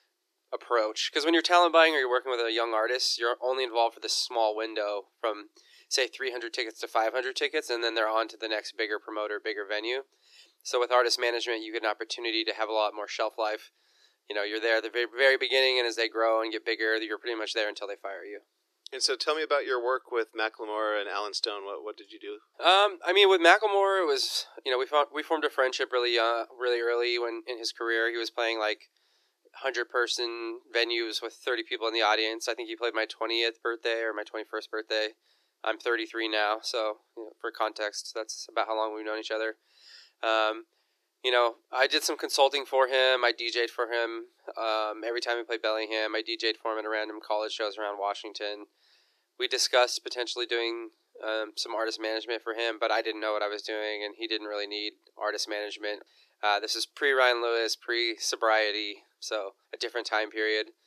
approach. Because when you're talent buying or you're working with a young artist, you're only involved for this small window, from say 300 tickets to 500 tickets, and then they're on to the next bigger promoter, bigger venue. So with artist management, you get an opportunity to have a lot more shelf life. You know, you're there at the very, very beginning, and as they grow and get bigger, you're pretty much there until they fire you. And so, tell me about your work with Macklemore and Alan Stone. What what did you do? Um, I mean, with Macklemore, it was you know we fo- we formed a friendship really uh, really early when in his career he was playing like hundred person venues with thirty people in the audience. I think he played my twentieth birthday or my twenty first birthday. I'm thirty three now, so you know, for context, that's about how long we've known each other. Um, you know, I did some consulting for him. I DJ'd for him um, every time we played Bellingham. I DJ'd for him at random college shows around Washington. We discussed potentially doing um, some artist management for him, but I didn't know what I was doing and he didn't really need artist management. Uh, this is pre Ryan Lewis, pre sobriety, so a different time period.